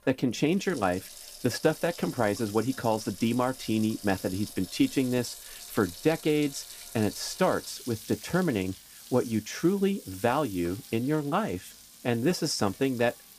that can change your life. The stuff that comprises what he calls the Di Martini method. He's been teaching this for decades. And it starts with determining what you truly value in your life. And this is something that